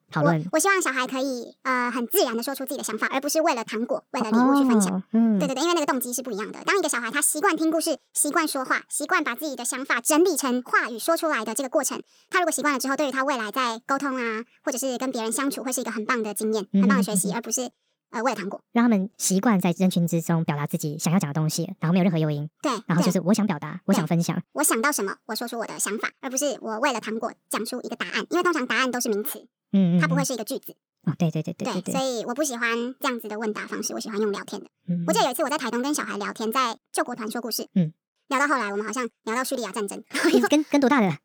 讨论我。我希望小孩可以呃很自然的说出自己的想法，而不是为了糖果为了礼物去分享、哦嗯。对对对，因为那个动机是不一样的。当一个小孩他习惯听故事，习惯说话，习惯把自己的想法整理成话语说出来的这个过程。他如果习惯了之后，对于他未来在沟通啊，或者是跟别人相处，会是一个很棒的经验，嗯、很棒的学习，嗯、而不是呃为了糖果，让他们习惯在人群之中表达自己想要讲的东西，然后没有任何诱因。对，然后就是我想表达，我想分享，我想到什么，我说出我的想法，而不是我为了糖果讲出一个答案，因为通常答案都是名词，嗯,嗯它不会是一个句子。哦，对对对对对对,对对对对，所以我不喜欢这样子的问答方式，我喜欢用聊天的。嗯,嗯，我记得有一次我在台东跟小孩聊天，在救国团说故事，嗯，聊到后来我们好像聊到叙利亚战争。你、嗯、跟跟多大的